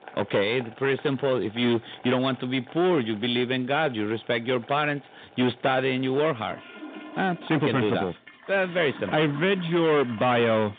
okay pretty simple if you you don't want to be poor you believe in god you respect your parents you study and you work hard uh, simple principles uh, very simple. I read your bio,